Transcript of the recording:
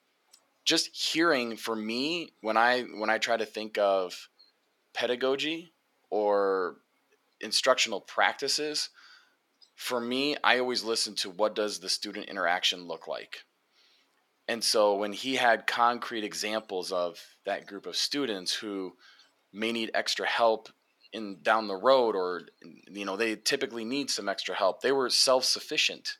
just hearing for me when i when i try to think of pedagogy or instructional practices for me i always listen to what does the student interaction look like and so when he had concrete examples of that group of students who may need extra help in, down the road or you know they typically need some extra help they were self-sufficient